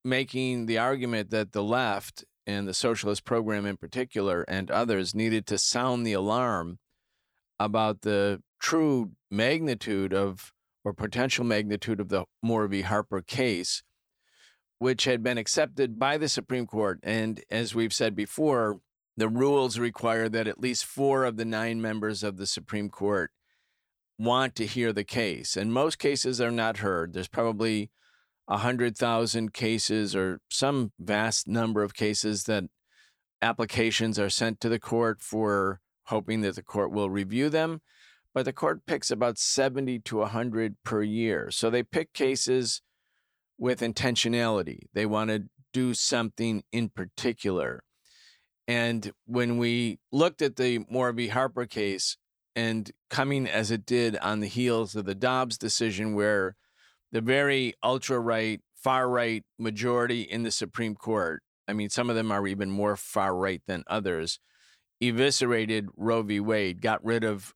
making the argument that the left and the socialist program in particular and others needed to sound the alarm about the true magnitude of or potential magnitude of the Moravy Harper case which had been accepted by the supreme court and as we've said before the rules require that at least four of the nine members of the supreme court want to hear the case and most cases are not heard there's probably a hundred thousand cases or some vast number of cases that applications are sent to the court for hoping that the court will review them but the court picks about 70 to 100 per year so they pick cases with intentionality, they want to do something in particular. And when we looked at the Moore v. Harper case and coming as it did on the heels of the Dobbs decision, where the very ultra-right, far-right majority in the Supreme Court I mean, some of them are even more far-right than others eviscerated Roe v Wade, got rid of